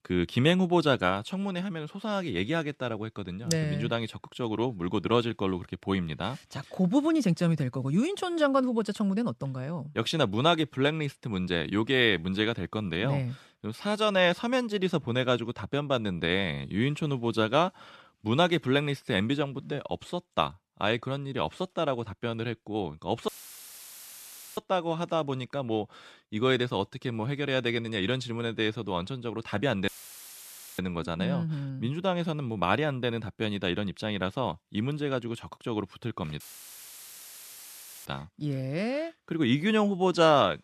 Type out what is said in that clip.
그 김행 후보자가 청문회 하면 소상하게 얘기하겠다라고 했거든요. 네. 민주당이 적극적으로 물고 늘어질 걸로 그렇게 보입니다. 자, 그 부분이 쟁점이 될 거고 유인촌 장관 후보자 청문회는 어떤가요? 역시나 문학의 블랙리스트 문제 요게 문제가 될 건데요. 네. 사전에 서면 질서 보내가지고 답변 받는데 유인촌 후보자가 문학의 블랙리스트 엠비 정부 때 없었다. 아예 그런 일이 없었다라고 답변을 했고 없었다고 하다 보니까 뭐 이거에 대해서 어떻게 뭐 해결해야 되겠느냐 이런 질문에 대해서도 완전적으로 답이 안 되는 거잖아요. 음음. 민주당에서는 뭐 말이 안 되는 답변이다 이런 입장이라서 이 문제 가지고 적극적으로 붙을 겁니다. 예. 그리고 이균형 후보자